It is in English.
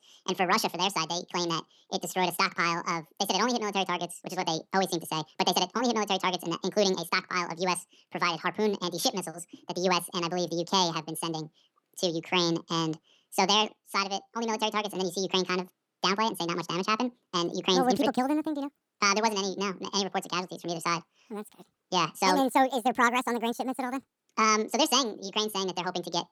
and for Russia, for their side, they claim that it destroyed a stockpile of. They said it only hit military targets, which is what they always seem to say. But they said it only hit military targets, and that including a stockpile of U.S. provided harpoon anti-ship missiles that the U.S. and I believe the U.K. have been sending to Ukraine. And so their side of it, only military targets. And then you see Ukraine kind of downplay it and say not much damage happened. And Ukraine. Well, were infra- people killed in the thing? Do you know? Uh, there wasn't any no any reports of casualties from either side well, that's good yeah so and then so is there progress on the grain shipments at all then um, so they're saying Ukraine's saying that they're hoping to get